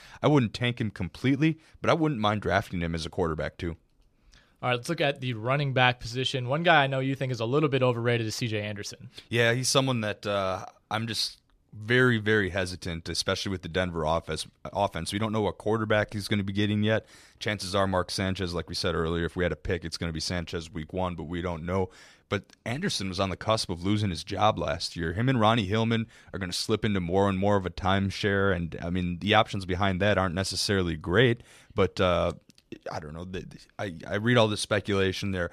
I wouldn't tank him completely, but I wouldn't mind drafting him as a quarterback, too. All right, let's look at the running back position. One guy I know you think is a little bit overrated is C.J. Anderson. Yeah, he's someone that uh, I'm just. Very, very hesitant, especially with the Denver office, offense. We don't know what quarterback he's going to be getting yet. Chances are, Mark Sanchez, like we said earlier, if we had a pick, it's going to be Sanchez week one, but we don't know. But Anderson was on the cusp of losing his job last year. Him and Ronnie Hillman are going to slip into more and more of a timeshare. And I mean, the options behind that aren't necessarily great, but, uh, I don't know. The, the, I I read all the speculation there.